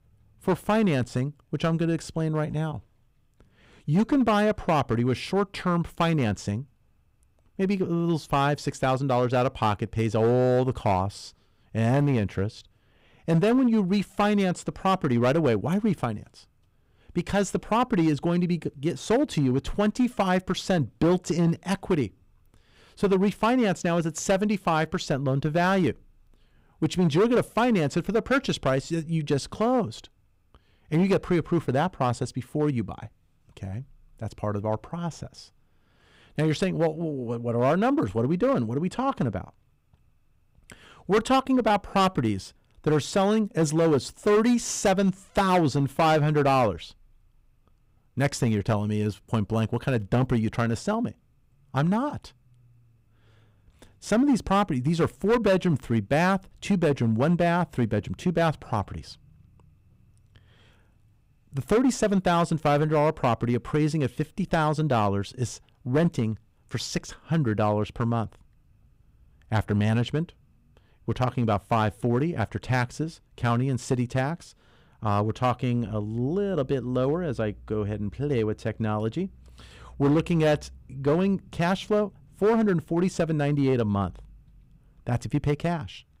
for financing, which I'm going to explain right now. You can buy a property with short-term financing. Maybe those five, six thousand dollars out of pocket pays all the costs and the interest. And then when you refinance the property right away, why refinance? Because the property is going to be get sold to you with 25% built-in equity. So the refinance now is at 75% loan to value, which means you're going to finance it for the purchase price that you just closed. And you get pre-approved for that process before you buy. Okay. That's part of our process. Now you're saying, well, what are our numbers? What are we doing? What are we talking about? We're talking about properties that are selling as low as $37,500. Next thing you're telling me is point blank, what kind of dump are you trying to sell me? I'm not. Some of these properties, these are four bedroom, three bath, two bedroom, one bath, three bedroom, two bath properties. The thirty-seven thousand five hundred dollar property, appraising at fifty thousand dollars, is renting for six hundred dollars per month. After management, we're talking about five forty after taxes, county and city tax. Uh, we're talking a little bit lower as I go ahead and play with technology. We're looking at going cash flow $447.98 a month. That's if you pay cash.